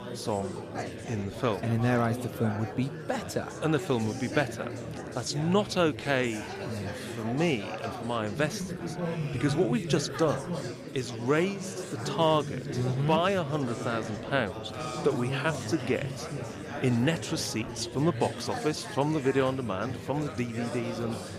song in the film. And in their eyes, the film would be better. And the film would be better. That's not okay mm. for me and for my investors because what we've just done is raised the target mm-hmm. by 100,000 pounds that we have to get in net receipts from the box office from the video on demand from the dvds and